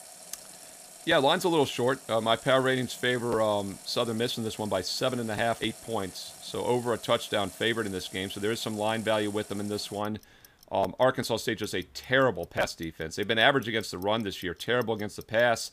Yeah, line's a little short. Uh, my power ratings favor um, Southern Miss in this one by seven and a half, eight points. So, over a touchdown favorite in this game. So, there is some line value with them in this one. Um, Arkansas State, just a terrible pass defense. They've been average against the run this year, terrible against the pass.